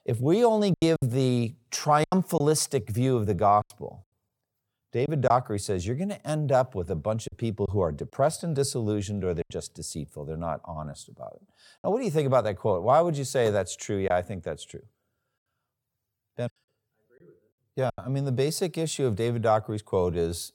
If we only give the triumphalistic view of the gospel, David Dockery says you're going to end up with a bunch of people who are depressed and disillusioned or they're just deceitful. They're not honest about it. Now, what do you think about that quote? Why would you say that's true? Yeah, I think that's true. Ben, I agree with yeah, I mean, the basic issue of David Dockery's quote is